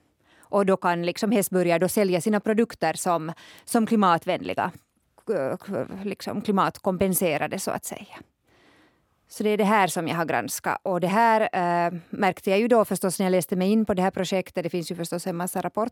Och då kan liksom då sälja sina produkter som, som klimatvänliga. Uh, liksom klimatkompenserade, så att säga. Så det är det här som jag har granskat. Och det här uh, märkte jag ju då förstås när jag läste mig in på det här projektet. Det finns ju förstås en massa